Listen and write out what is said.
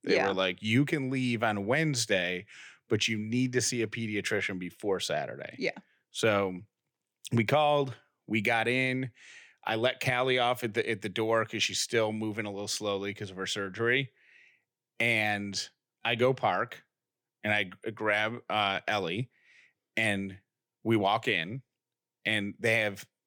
They yeah. were like, You can leave on Wednesday, but you need to see a pediatrician before Saturday. Yeah. So we called. We got in. I let Callie off at the, at the door because she's still moving a little slowly because of her surgery. And I go park and I g- grab uh, Ellie and we walk in. And they have